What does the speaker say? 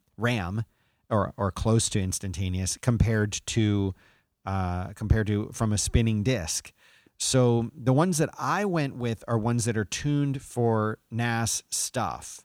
RAM, or or close to instantaneous compared to uh, compared to from a spinning disk. So the ones that I went with are ones that are tuned for NAS stuff.